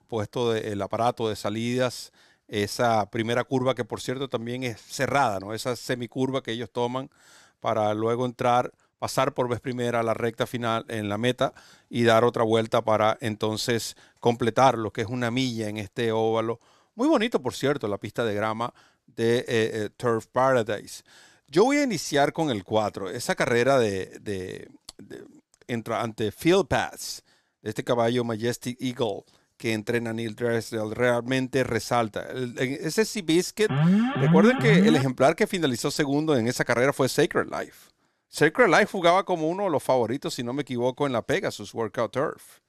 puesto del de, aparato de salidas, esa primera curva que por cierto también es cerrada, ¿no? Esa semicurva que ellos toman para luego entrar Pasar por vez primera a la recta final en la meta y dar otra vuelta para entonces completar lo que es una milla en este óvalo. Muy bonito, por cierto, la pista de grama de eh, eh, Turf Paradise. Yo voy a iniciar con el 4. Esa carrera de. de, de, de Entra ante Field Pass, este caballo Majestic Eagle que entrena Neil Dressler, realmente resalta. El, el, ese si Biscuit, recuerden que el ejemplar que finalizó segundo en esa carrera fue Sacred Life. Circle Life jugaba como uno de los favoritos, si no me equivoco, en la pega, sus Workout Turf,